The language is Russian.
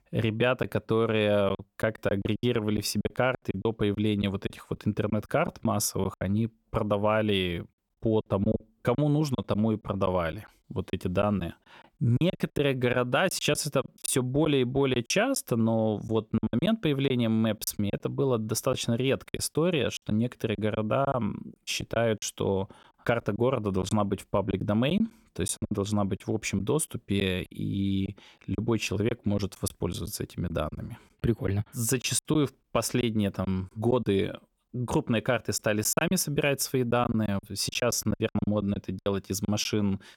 ребята, которые как-то агрегировали в себе карты до появления вот этих вот интернет-карт массовых, они продавали по тому, кому нужно, тому и продавали вот эти данные. Некоторые города, сейчас это все более и более часто, но вот на момент появления Maps.me это была достаточно редкая история, что некоторые города считают, что карта города должна быть в паблик-домейн, то есть она должна быть в общем доступе, и любой человек может воспользоваться этими данными. Прикольно. Зачастую в последние там, годы крупные карты стали сами собирать свои данные. Сейчас, наверное, модно это делать из машин,